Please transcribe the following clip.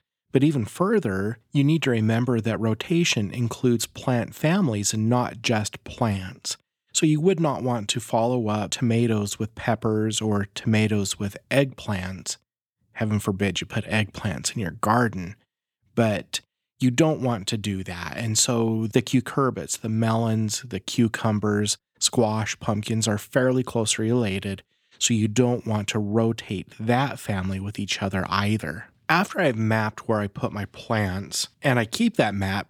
But even further, you need to remember that rotation includes plant families and not just plants. So you would not want to follow up tomatoes with peppers or tomatoes with eggplants. Heaven forbid you put eggplants in your garden, but you don't want to do that. And so the cucurbits, the melons, the cucumbers, Squash, pumpkins are fairly closely related, so you don't want to rotate that family with each other either. After I've mapped where I put my plants, and I keep that map